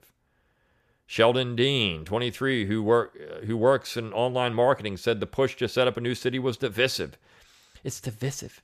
Sheldon Dean, 23, who, work, who works in online marketing, said the push to set up a new city was divisive. It's divisive.